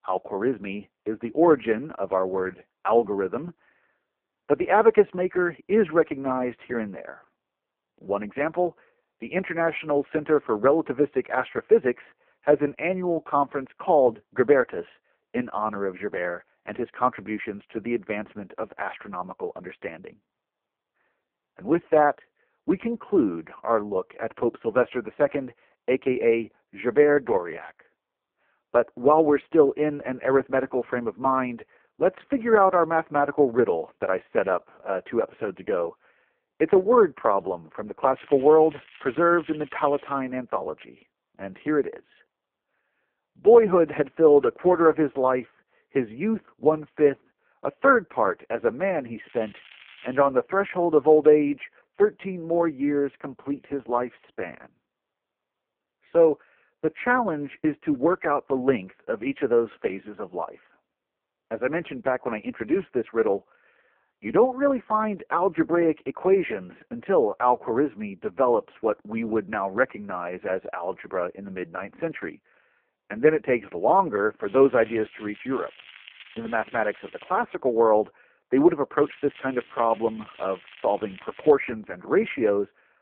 al-Khwarizmi, is the origin of our word algorithm, but the abacus maker is recognized here and there. One example, the International Center for Relativistic Astrophysics has an annual conference called Gerbertus, in honor of Gerbert and his contributions to the advancement of astronomical understanding. And with that, we conclude our look at Pope Sylvester II, aka Gerbert Doriac. But while we're still in an arithmetical frame of mind, let's figure out our mathematical riddle that I set up uh, two episodes ago. It's a word problem from the classical world preserved in the Palatine Anthology, and here it is. Boyhood had filled a quarter of his life, his youth one fifth, a third part as a man he spent, and on the threshold of old age, thirteen more years complete his life span. So the challenge is to work out the length of each of those phases of life. As I mentioned back when I introduced this riddle, you don't really find algebraic equations until Al-Khwarizmi develops what we would now recognize as algebra in the mid-ninth century. And then it takes longer for those ideas to reach Europe. In the mathematics of the classical world, they would have approached this kind of problem of solving proportions and ratios